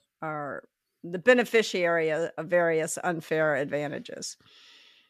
are the beneficiary of, of various unfair advantages.